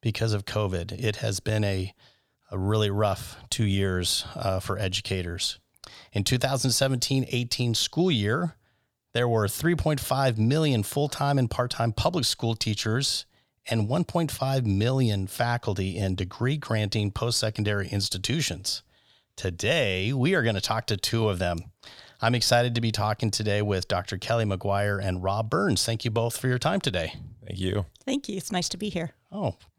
because of covid it has been a, a really rough two years uh, for educators in 2017-18 school year there were 3.5 million full-time and part-time public school teachers and 1.5 million faculty in degree-granting post-secondary institutions today we are going to talk to two of them I'm excited to be talking today with Dr. Kelly McGuire and Rob Burns. Thank you both for your time today. Thank you. Thank you. It's nice to be here. Oh,